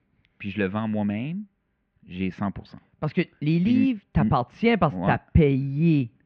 puis je le vends moi-même j'ai 100% parce que les livres je, t'appartiens parce ouais. que t'as payé